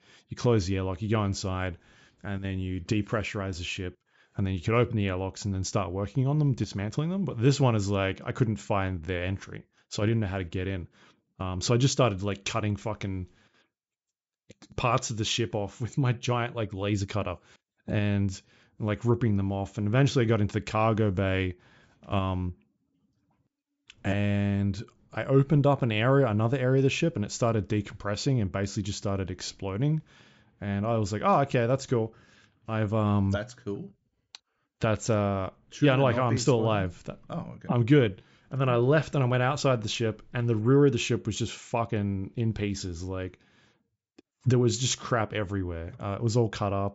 You close the airlock... You go inside... And then you depressurize the ship, and then you could open the airlocks and then start working on them, dismantling them. But this one is like I couldn't find their entry, so I didn't know how to get in. Um, so I just started like cutting fucking parts of the ship off with my giant like laser cutter, and like ripping them off. And eventually, I got into the cargo bay, um, and I opened up an area, another area of the ship, and it started decompressing and basically just started exploding. And I was like, oh, okay, that's cool. I've, um, that's cool. That's, uh, Children yeah, like, I'm like, I'm still work. alive. That, oh, okay. I'm good. And then I left and I went outside the ship, and the rear of the ship was just fucking in pieces. Like, there was just crap everywhere. Uh, it was all cut up.